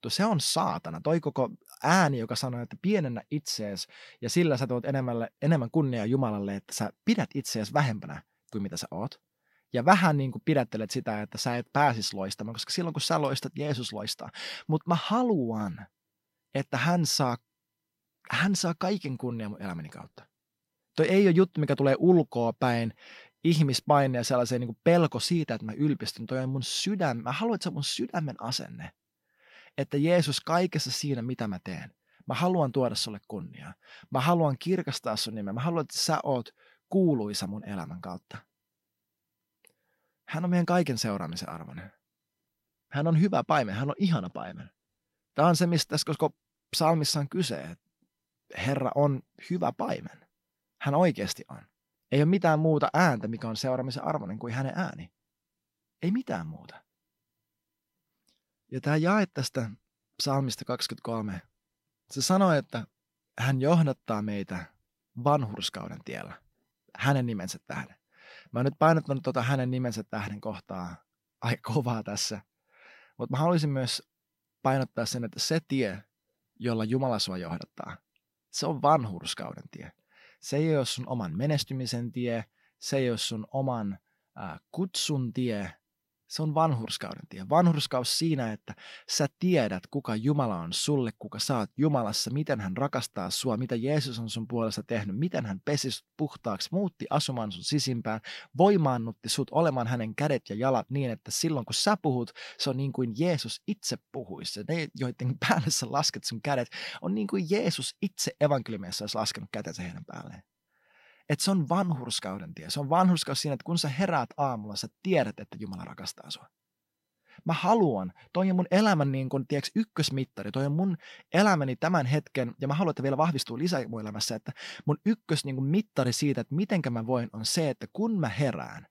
Se on saatana. Toi koko ääni, joka sanoo, että pienennä itseäsi ja sillä sä tuot enemmän, enemmän kunnia Jumalalle, että sä pidät itseäsi vähempänä kuin mitä sä oot ja vähän niinku pidättelet sitä, että sä et pääsisi loistamaan, koska silloin kun sä loistat, Jeesus loistaa. Mutta mä haluan, että hän saa, hän saa kaiken kunnian mun elämäni kautta. Toi ei ole juttu, mikä tulee ulkoa päin ihmispaine ja sellaiseen niin pelko siitä, että mä ylpistyn. Toi on mun sydän. Mä haluan, että se mun sydämen asenne. Että Jeesus kaikessa siinä, mitä mä teen. Mä haluan tuoda sulle kunniaa. Mä haluan kirkastaa sun nimeä. Mä haluan, että sä oot kuuluisa mun elämän kautta. Hän on meidän kaiken seuraamisen arvonen. Hän on hyvä paimen, hän on ihana paimen. Tämä on se, mistä tässä koska psalmissa on kyse. Että Herra on hyvä paimen. Hän oikeasti on. Ei ole mitään muuta ääntä, mikä on seuraamisen arvoinen kuin hänen ääni. Ei mitään muuta. Ja tämä jae tästä psalmista 23. Se sanoi, että hän johdattaa meitä vanhurskauden tiellä hänen nimensä tähden. Mä oon nyt painottanut tota hänen nimensä tähden kohtaan aika kovaa tässä, mutta mä haluaisin myös painottaa sen, että se tie, jolla Jumala sua johdattaa, se on vanhurskauden tie. Se ei ole sun oman menestymisen tie, se ei ole sun oman äh, kutsun tie. Se on tiedä. Vanhurskaus siinä, että sä tiedät, kuka Jumala on sulle, kuka sä oot Jumalassa, miten hän rakastaa sua, mitä Jeesus on sun puolesta tehnyt, miten hän pesi puhtaaksi, muutti asumaan sun sisimpään, voimaannutti sut olemaan hänen kädet ja jalat niin, että silloin kun sä puhut, se on niin kuin Jeesus itse puhuisi. Ne, joiden päälle sä lasket sun kädet, on niin kuin Jeesus itse evankelimiassa olisi laskenut kädet hänen päälleen. Että se on vanhurskauden tie. Se on vanhurskaus siinä, että kun sä heräät aamulla, sä tiedät, että Jumala rakastaa sua. Mä haluan, toi on mun elämän niin kun, tieks, ykkösmittari, toi on mun elämäni tämän hetken, ja mä haluan, että vielä vahvistuu lisää mun elämässä, että mun ykkös niin kun mittari siitä, että miten mä voin, on se, että kun mä herään